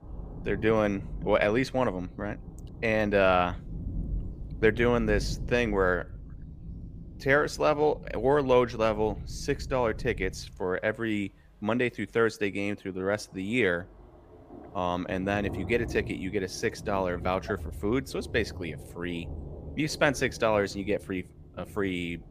They're doing well, at least one of them, right? And uh they're doing this thing where terrace level or Loge level, six dollar tickets for every Monday through Thursday game through the rest of the year. Um, and then if you get a ticket, you get a six dollar voucher for food. So it's basically a free you spend six dollars and you get free a free